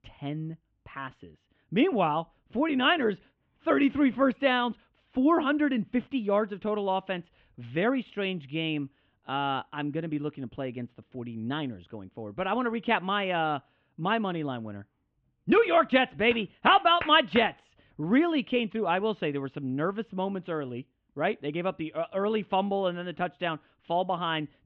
10 passes. Meanwhile, 49ers, 33 first downs, 450 yards of total offense. Very strange game. Uh, I'm going to be looking to play against the 49ers going forward. But I want to recap my, uh, my money line winner. New York Jets, baby. How about my Jets? Really came through. I will say there were some nervous moments early, right? They gave up the early fumble and then the touchdown, fall behind.